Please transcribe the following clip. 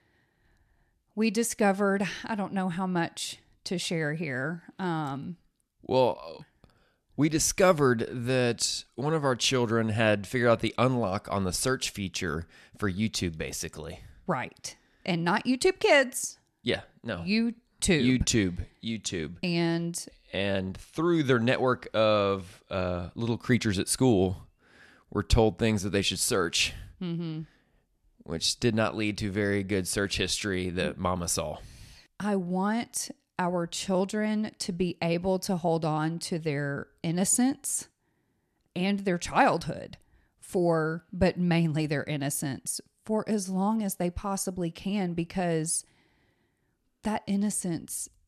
we discovered—I don't know how much to share here. Um, well, we discovered that one of our children had figured out the unlock on the search feature for YouTube, basically. Right, and not YouTube Kids. Yeah, no, YouTube, YouTube, YouTube, and and through their network of uh, little creatures at school were told things that they should search mm-hmm. which did not lead to very good search history that mama saw. i want our children to be able to hold on to their innocence and their childhood for but mainly their innocence for as long as they possibly can because that innocence